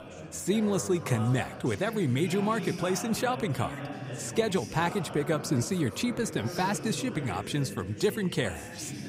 Seamlessly connect with every major marketplace and shopping cart. Schedule package pickups and see your cheapest and fastest shipping options from different carriers,